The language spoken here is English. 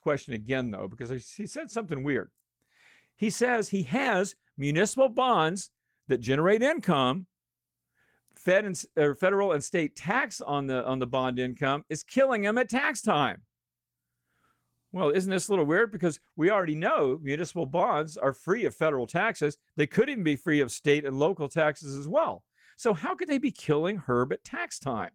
question again though because he said something weird he says he has municipal bonds that generate income Fed and or federal and state tax on the on the bond income is killing him at tax time. Well, isn't this a little weird because we already know municipal bonds are free of federal taxes. They could even be free of state and local taxes as well. So how could they be killing herb at tax